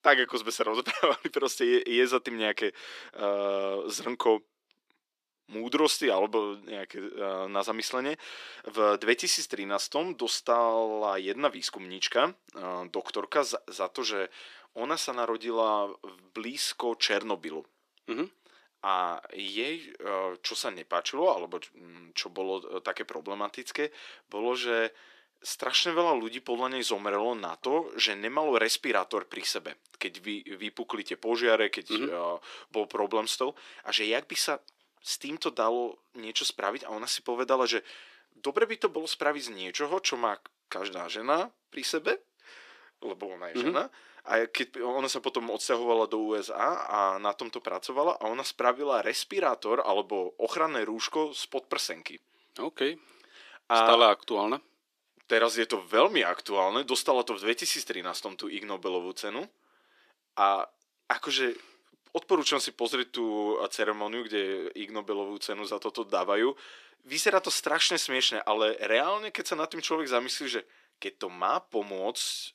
tak ako sme sa rozprávali, proste je, je za tým nejaké uh, zrnko múdrosti alebo nejaké uh, na zamyslenie. V 2013. dostala jedna výskumníčka, uh, doktorka, za, za to, že ona sa narodila v blízko Černobylu. Uh -huh. A jej, čo sa nepáčilo, alebo čo bolo také problematické, bolo, že strašne veľa ľudí podľa nej zomrelo na to, že nemalo respirátor pri sebe, keď vypukli tie požiare, keď mm -hmm. bol problém s tou. A že jak by sa s týmto dalo niečo spraviť. A ona si povedala, že dobre by to bolo spraviť z niečoho, čo má každá žena pri sebe, lebo ona je mm -hmm. žena a keď ona sa potom odsťahovala do USA a na tomto pracovala a ona spravila respirátor alebo ochranné rúško z podprsenky. OK. Stále a Stále aktuálne? Teraz je to veľmi aktuálne. Dostala to v 2013 tom, tú Ig cenu a akože odporúčam si pozrieť tú ceremoniu, kde Ig cenu za toto dávajú. Vyzerá to strašne smiešne, ale reálne, keď sa nad tým človek zamyslí, že keď to má pomôcť,